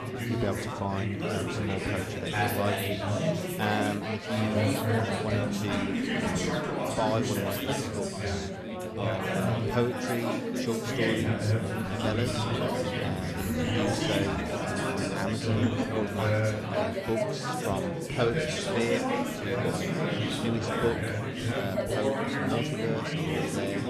you'll be able to find um, some more poetry that you'll like. Um, and if you uh, wanted to um, buy one of my other books of uh, poetry, short stories, or novellas, uh, then you can do so uh, on Amazon. All of my uh, books from Poet of the Sphere up to my Newest book, uh, Poet of the Multiverse, are all there.